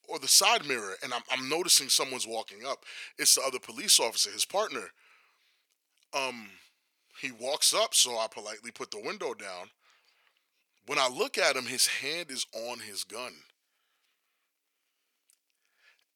or the side mirror, and I'm, I'm noticing someone's walking up. It's the other police officer, his partner. um he walks up, so I politely put the window down. When I look at him, his hand is on his gun.